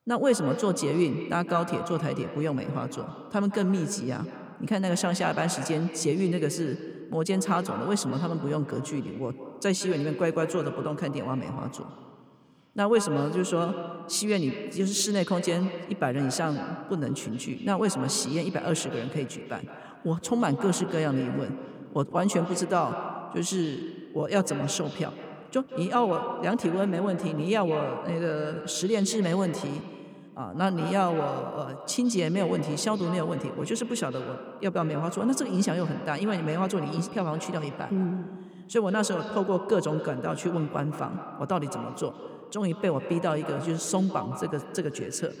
那为什么坐捷运、搭高铁、坐台铁不用梅花做？他们更密集啊！你看那个上下班时间，捷运那个是摩肩擦踵的，为什么他们不用隔距离？我在戏院里面乖乖坐着不动看电话美梅花做那为什么就是说？戏院里就是室内空间一百人以上不能群聚，那为什么喜宴一百二十个人可以举办？我充满各式各样的疑问，我完全不知道，就是我要怎么售票？就你要我量体温没问题，你要我那个十连制没问题啊？那你要我呃清洁没有问题，消毒没有问题，我就是不晓得我要不要梅花座？那这个影响又很大，因为你梅花座你影票房去掉一半，嗯，所以我那时候透过各种管道去问官方，我到底怎么做？终于被我逼到一个就是松绑这个这个决策